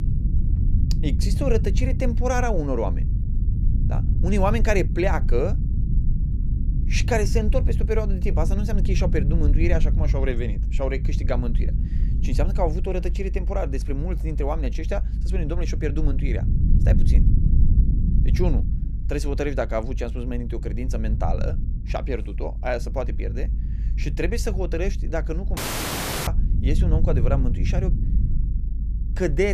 Există o rătăcire temporară a unor oameni. Da? Unii oameni care pleacă și care se întorc peste o perioadă de timp. Asta nu înseamnă că ei și-au pierdut mântuirea și așa cum și-au revenit și-au recâștigat mântuirea. Ci înseamnă că au avut o rătăcire temporară despre mulți dintre oamenii aceștia să spunem, domnule, și-au pierdut mântuirea. Stai puțin. Deci, unul, trebuie să vă dacă a avut ce am spus mai o credință mentală și a pierdut-o, aia se poate pierde. Și trebuie să hotărăști dacă nu cumva este un om cu adevărat mântuit și are o